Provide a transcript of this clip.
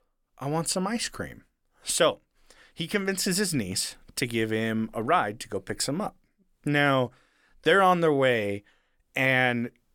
I want some ice cream. So he convinces his niece to give him a ride to go pick some up. Now they're on their way and